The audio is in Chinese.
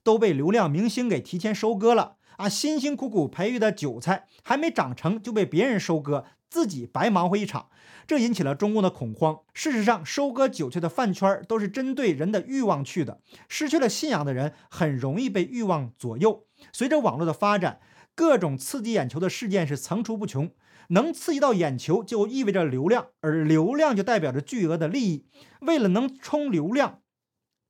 都被流量明星给提前收割了啊！辛辛苦苦培育的韭菜还没长成就被别人收割，自己白忙活一场。这引起了中共的恐慌。事实上，收割韭菜的饭圈都是针对人的欲望去的。失去了信仰的人很容易被欲望左右。随着网络的发展。各种刺激眼球的事件是层出不穷，能刺激到眼球就意味着流量，而流量就代表着巨额的利益。为了能充流量